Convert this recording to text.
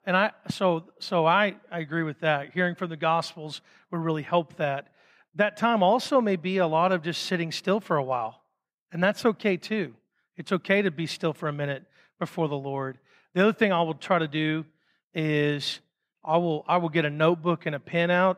And I so so I, I agree with that. Hearing from the gospels would really help that. That time also may be a lot of just sitting still for a while. And that's okay too. It's okay to be still for a minute before the Lord. The other thing I will try to do is I will I will get a notebook and a pen